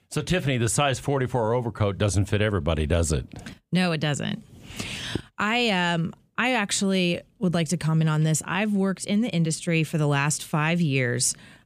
so tiffany the size 44 overcoat doesn't fit everybody does it no it doesn't i um i actually would like to comment on this i've worked in the industry for the last 5 years